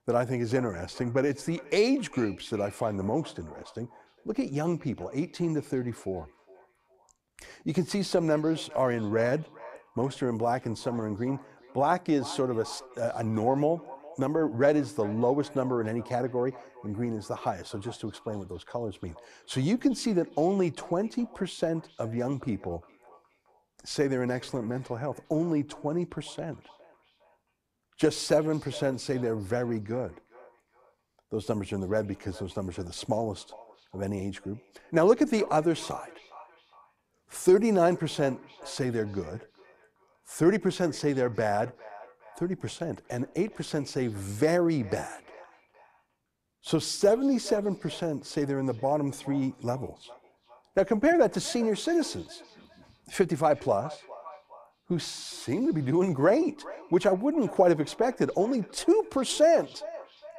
that I think is interesting, but it's the age groups that I find the most interesting. Look at young people, 18 to 34. You can see some numbers are in red. Most are in black and some are in green. Black is sort of a, a normal number. Red is the lowest number in any category and green is the highest. So, just to explain what those colors mean. So, you can see that only 20% of young people say they're in excellent mental health. Only 20%. Just 7% say they're very good. Those numbers are in the red because those numbers are the smallest of any age group. Now, look at the other side 39% say they're good. 30% say they're bad, 30%, and 8% say very bad. So 77% say they're in the bottom three levels. Now compare that to senior citizens, 55 plus, who seem to be doing great, which I wouldn't quite have expected. Only